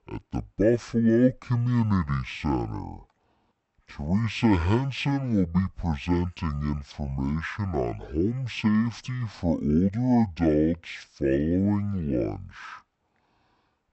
at the Buffalo Community Center. Teresa Henson will be presenting information on home safety for older adults following lunch.